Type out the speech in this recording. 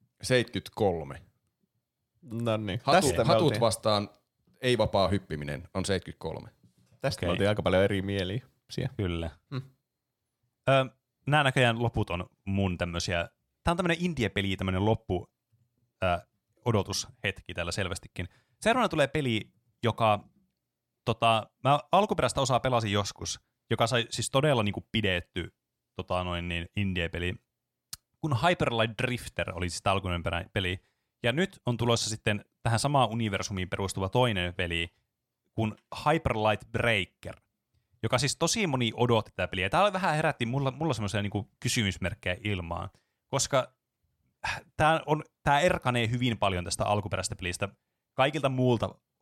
73. No niin. Hatu, Tästä hatut vastaan ei-vapaa hyppiminen on 73. Tästä okay. oltiin aika paljon eri mieliä. Siellä. Kyllä. Mm nämä näköjään loput on mun tämmöisiä, tämä on tämmöinen indie-peli, tämmöinen loppu äh, odotushetki täällä selvästikin. Seuraavana tulee peli, joka tota, mä alkuperäistä osaa pelasin joskus, joka sai siis todella niin kuin, pidetty tota, noin, niin indie-peli, kun Hyperlight Drifter oli siis alkuperäinen peli, ja nyt on tulossa sitten tähän samaan universumiin perustuva toinen peli, kun Hyperlight Breaker joka siis tosi moni odotti tätä peliä. Tämä vähän herätti mulla, mulla semmoisia niin kysymysmerkkejä ilmaan, koska tämä, on, tää erkanee hyvin paljon tästä alkuperäisestä pelistä kaikilta muilta